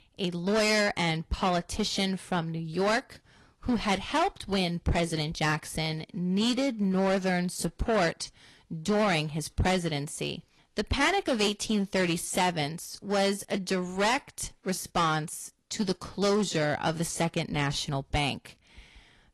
A lawyer and politician from New York who had helped win President Jackson needed Northern support during his presidency. The Panic of 1837 was a direct response to the closure of the Second National Bank.